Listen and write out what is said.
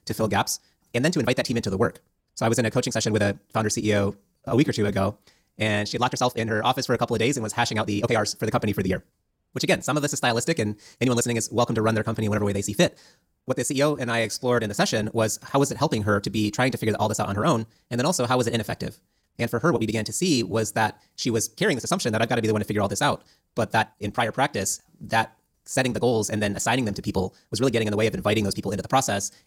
to fill gaps, and then to invite that team into the work. So I was in a coaching session with a founder CEO a week or two ago and she had locked herself in her office for a couple of days and was hashing out the OKRs for the company for the year. Which again, some of this is stylistic and anyone listening is welcome to run their company in whatever way they see fit. What the CEO and I explored in the session was how was it helping her to be trying to figure all this out on her own and then also how was it ineffective? and for her what we began to see was that she was carrying this assumption that i've got to be the one to figure all this out but that in prior practice that setting the goals and then assigning them to people was really getting in the way of inviting those people into the process